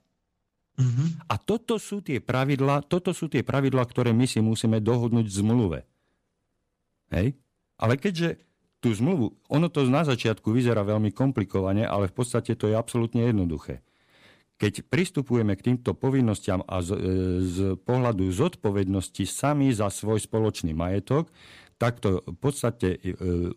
Uh-huh. A toto sú tie pravidlá, ktoré my si musíme dohodnúť v zmluve. Hej? Ale keďže... Tú ono to na začiatku vyzerá veľmi komplikovane, ale v podstate to je absolútne jednoduché. Keď pristupujeme k týmto povinnostiam a z, e, z pohľadu zodpovednosti sami za svoj spoločný majetok, tak to v podstate e,